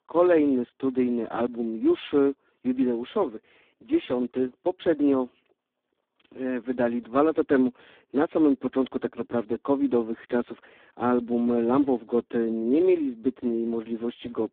kolejny studyjny album już jubileuszowy dziesiąty poprzednio. Wydali dwa lata temu. Na samym początku tak naprawdę covidowych czasów album Lamb of God nie mieli zbytniej możliwości go